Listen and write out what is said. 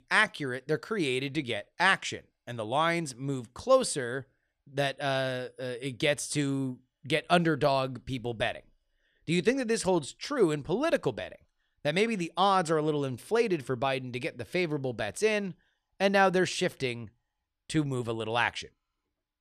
accurate, they're created to get action and the lines move closer that uh, uh, it gets to get underdog people betting do you think that this holds true in political betting that maybe the odds are a little inflated for biden to get the favorable bets in and now they're shifting to move a little action